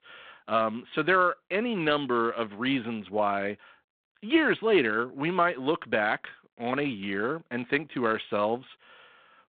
Um, so there are any number of reasons why, years later, we might look back on a year and think to ourselves